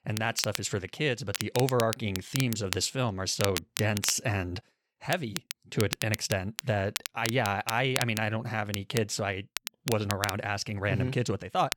and that stuff is for the kids but the overarching themes of this film are so dense and heavy to an extent that i yeah i i mean i don't have any kids so i wasn't around asking random mm-hmm. kids what they thought